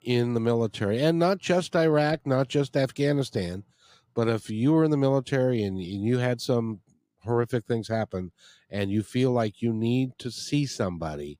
in the military, and not just Iraq, not just Afghanistan, but if you were in the military and you had some horrific things happen, and you feel like you need to see somebody,